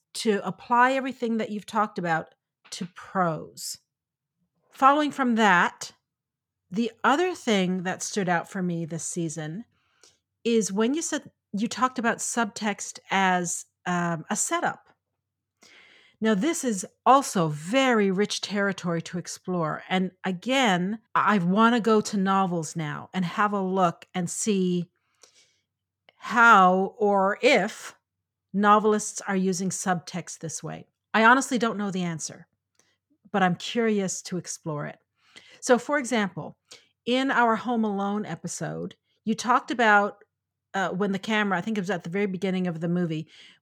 to apply everything that you've talked about to prose. Following from that, the other thing that stood out for me this season is when you said you talked about subtext as um, a setup. Now, this is also very rich territory to explore. And again, I want to go to novels now and have a look and see how or if novelists are using subtext this way. I honestly don't know the answer, but I'm curious to explore it. So, for example, in our Home Alone episode, you talked about uh, when the camera, I think it was at the very beginning of the movie,